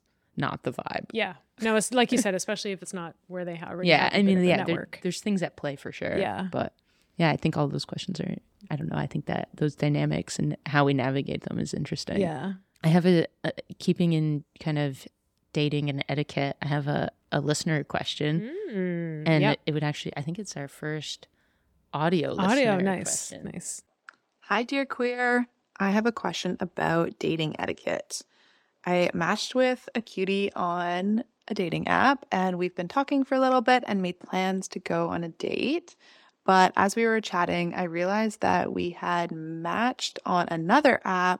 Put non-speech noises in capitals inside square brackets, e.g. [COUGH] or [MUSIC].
not the vibe. Yeah, no, it's like you [LAUGHS] said, especially if it's not where they have. Right? Yeah, [LAUGHS] I mean, they're, yeah, the there, there's things at play for sure. Yeah, but yeah, I think all those questions are. I don't know. I think that those dynamics and how we navigate them is interesting. Yeah. I have a, a, keeping in kind of dating and etiquette, I have a, a listener question. Mm, and yeah. it, it would actually, I think it's our first audio listener. Audio, nice. Question. Nice. Hi, dear queer. I have a question about dating etiquette. I matched with a cutie on a dating app and we've been talking for a little bit and made plans to go on a date. But as we were chatting, I realized that we had matched on another